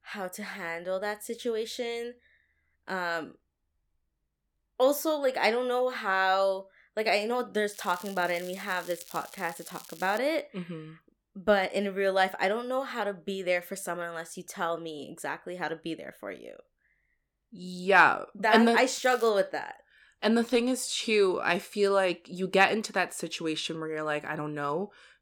how to handle that situation. Um, also, like, I don't know how, like, I know there's talking about it and we have this podcast to talk about it. Mm-hmm. But in real life, I don't know how to be there for someone unless you tell me exactly how to be there for you. Yeah. That, and the, I struggle with that. And the thing is, too, I feel like you get into that situation where you're like, I don't know,